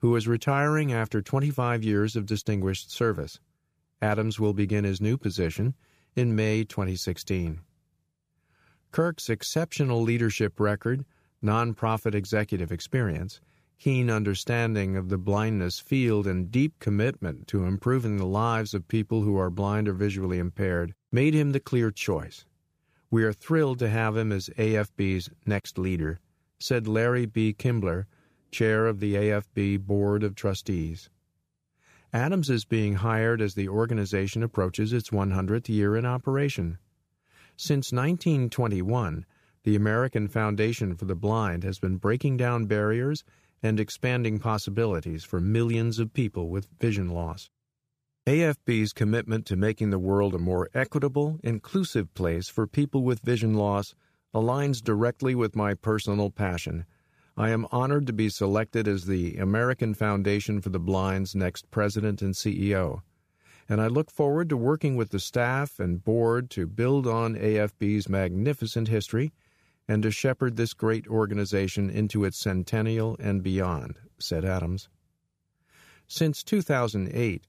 is retiring after 25 years of distinguished service? Adams will begin his new position in May 2016. Kirk's exceptional leadership record, nonprofit executive experience, keen understanding of the blindness field, and deep commitment to improving the lives of people who are blind or visually impaired made him the clear choice. We are thrilled to have him as AFB's next leader, said Larry B. Kimbler. Chair of the AFB Board of Trustees. Adams is being hired as the organization approaches its 100th year in operation. Since 1921, the American Foundation for the Blind has been breaking down barriers and expanding possibilities for millions of people with vision loss. AFB's commitment to making the world a more equitable, inclusive place for people with vision loss aligns directly with my personal passion. I am honored to be selected as the American Foundation for the Blind's next president and CEO, and I look forward to working with the staff and board to build on AFB's magnificent history and to shepherd this great organization into its centennial and beyond, said Adams. Since 2008,